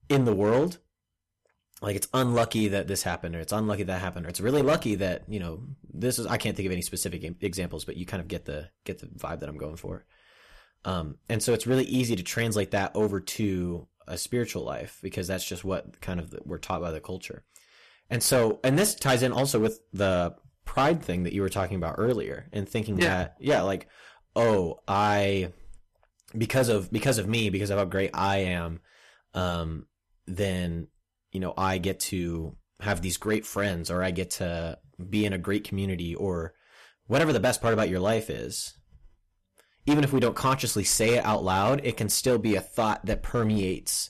in the world. Like it's unlucky that this happened, or it's unlucky that happened, or it's really lucky that you know this is. I can't think of any specific examples, but you kind of get the get the vibe that I'm going for. Um, and so it's really easy to translate that over to a spiritual life because that's just what kind of we're taught by the culture. And so and this ties in also with the pride thing that you were talking about earlier and thinking yeah. that yeah, like oh i because of because of me because of how great i am um then you know i get to have these great friends or i get to be in a great community or whatever the best part about your life is even if we don't consciously say it out loud it can still be a thought that permeates